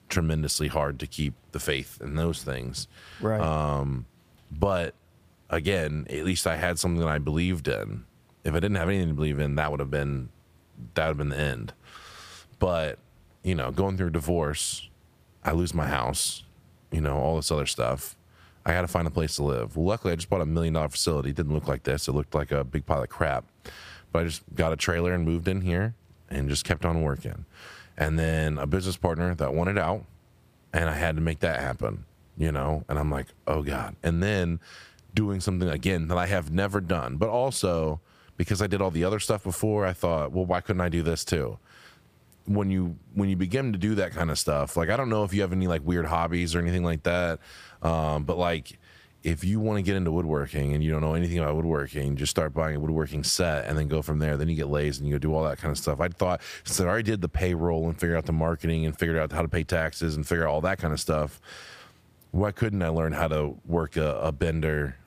tremendously hard to keep the faith in those things right um but again at least I had something that I believed in if I didn't have anything to believe in that would have been that would have been the end but you know going through a divorce I lose my house you know all this other stuff I had to find a place to live well, luckily I just bought a million dollar facility didn't look like this it looked like a big pile of crap but I just got a trailer and moved in here and just kept on working and then a business partner that wanted out and i had to make that happen you know and i'm like oh god and then doing something again that i have never done but also because i did all the other stuff before i thought well why couldn't i do this too when you when you begin to do that kind of stuff like i don't know if you have any like weird hobbies or anything like that um but like if you want to get into woodworking and you don't know anything about woodworking, just start buying a woodworking set and then go from there. Then you get lazy and you go do all that kind of stuff. I thought since I already did the payroll and figured out the marketing and figured out how to pay taxes and figure out all that kind of stuff, why couldn't I learn how to work a, a bender